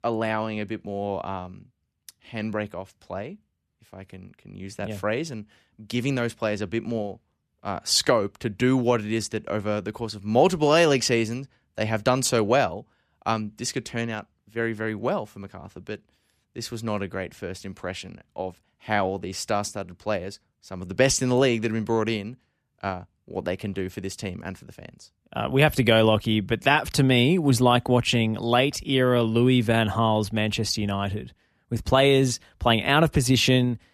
Allowing a bit more um, handbrake off play, if I can can use that yeah. phrase, and giving those players a bit more uh, scope to do what it is that over the course of multiple A League seasons they have done so well, um, this could turn out very very well for Macarthur. But this was not a great first impression of how all these star-studded players, some of the best in the league that have been brought in, uh, what they can do for this team and for the fans. Uh, we have to go, Lockie. But that to me was like watching late era Louis Van Hals Manchester United with players playing out of position,